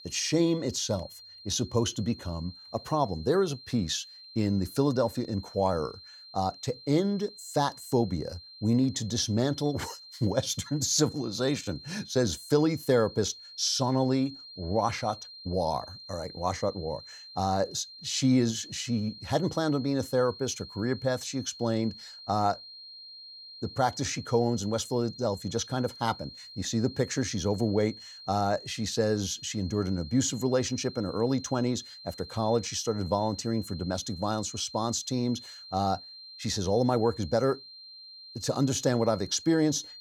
that shame itself is supposed to become a problem. There is a piece in the Philadelphia Inquirer uh, to end fat phobia. We need to dismantle Western civilization, says Philly therapist Sonali Rashat War. All right, Rashat War. Uh, she, she hadn't planned on being a therapist. Her career path, she explained. Uh, the practice she co owns in West Philadelphia just kind of happened. You see the picture, she's overweight. Uh, she says she endured an abusive relationship in her early 20s. After college, she started volunteering for domestic violence response teams. Uh, she says, All of my work is better. To understand what I've experienced,